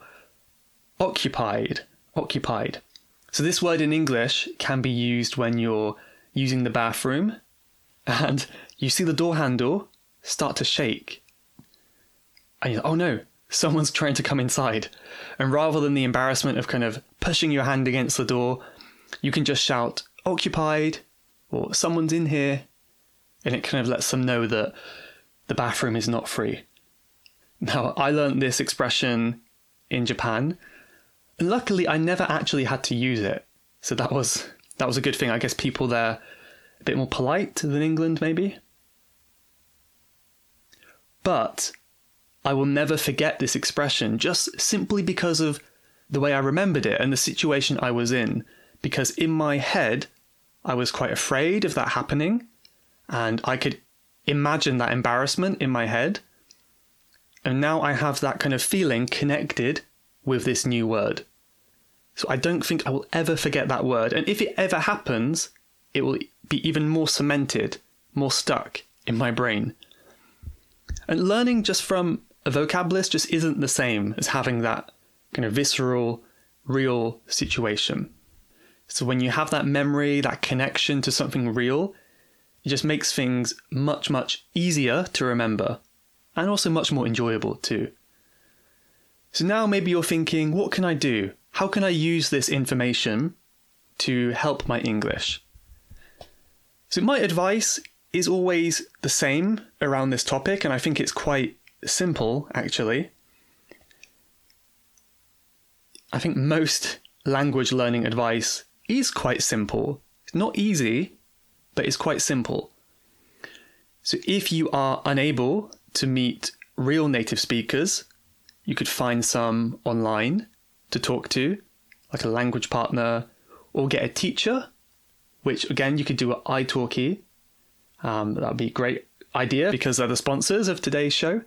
occupied occupied so, this word in English can be used when you're using the bathroom and you see the door handle start to shake. And you're like, oh no, someone's trying to come inside. And rather than the embarrassment of kind of pushing your hand against the door, you can just shout, occupied, or someone's in here. And it kind of lets them know that the bathroom is not free. Now, I learned this expression in Japan. Luckily I never actually had to use it so that was that was a good thing. I guess people there are a bit more polite than England maybe. But I will never forget this expression just simply because of the way I remembered it and the situation I was in because in my head I was quite afraid of that happening and I could imagine that embarrassment in my head and now I have that kind of feeling connected with this new word so i don't think i will ever forget that word and if it ever happens it will be even more cemented more stuck in my brain and learning just from a vocab list just isn't the same as having that kind of visceral real situation so when you have that memory that connection to something real it just makes things much much easier to remember and also much more enjoyable too so now, maybe you're thinking, what can I do? How can I use this information to help my English? So, my advice is always the same around this topic, and I think it's quite simple actually. I think most language learning advice is quite simple. It's not easy, but it's quite simple. So, if you are unable to meet real native speakers, you could find some online to talk to, like a language partner, or get a teacher, which again you could do at iTalkie. Um, that would be a great idea because they're the sponsors of today's show.